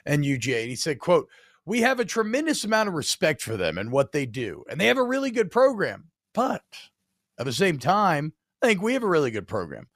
and UGA, and he said, "quote We have a tremendous amount of respect for them and what they do, and they have a really good program. But at the same time, I think we have a really good program.